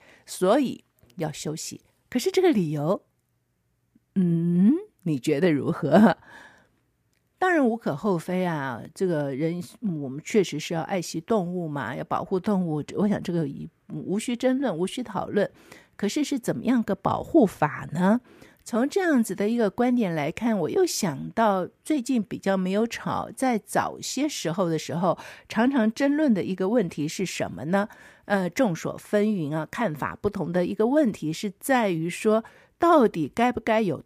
？所以要休息。可是这个理由，嗯，你觉得如何？当然无可厚非啊。这个人，我们确实是要爱惜动物嘛，要保护动物。我想这个无需争论，无需讨论。可是是怎么样个保护法呢？从这样子的一个观点来看，我又想到最近比较没有吵，在早些时候的时候，常常争论的一个问题是什么呢？呃，众说纷纭啊，看法不同的一个问题是在于说，到底该不该有